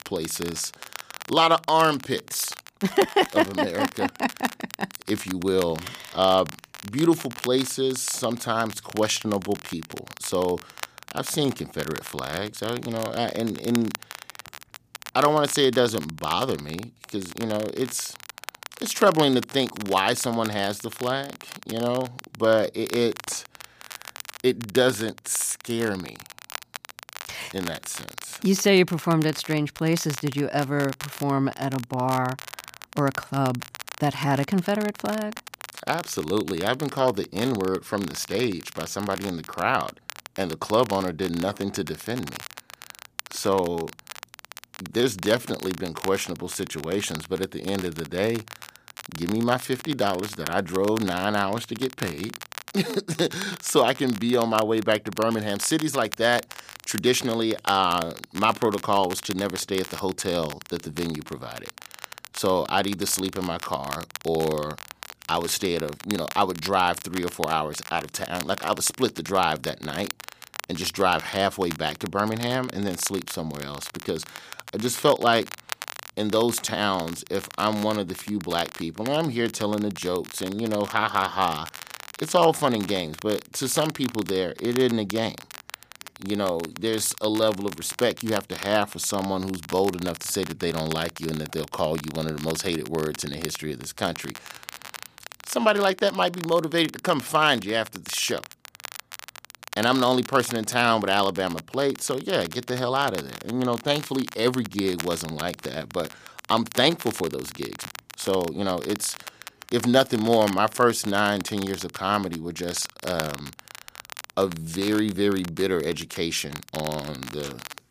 places, a lot of armpits. of America, if you will, uh, beautiful places sometimes questionable people. So, I've seen Confederate flags, I, you know, I, and, and I don't want to say it doesn't bother me because you know it's it's troubling to think why someone has the flag, you know, but it, it it doesn't scare me in that sense. You say you performed at strange places. Did you ever perform at a bar? or a club that had a confederate flag absolutely i've been called the n-word from the stage by somebody in the crowd and the club owner did nothing to defend me so there's definitely been questionable situations but at the end of the day give me my fifty dollars that i drove nine hours to get paid so i can be on my way back to birmingham cities like that traditionally uh, my protocol was to never stay at the hotel that the venue provided so I'd either sleep in my car or I would stay at a you know, I would drive three or four hours out of town. Like I would split the drive that night and just drive halfway back to Birmingham and then sleep somewhere else because I just felt like in those towns, if I'm one of the few black people and I'm here telling the jokes and you know, ha ha ha. It's all fun and games. But to some people there it isn't a game you know there's a level of respect you have to have for someone who's bold enough to say that they don't like you and that they'll call you one of the most hated words in the history of this country somebody like that might be motivated to come find you after the show and i'm the only person in town with alabama plate so yeah get the hell out of there and you know thankfully every gig wasn't like that but i'm thankful for those gigs so you know it's if nothing more my first nine ten years of comedy were just um, a very, very bitter education on the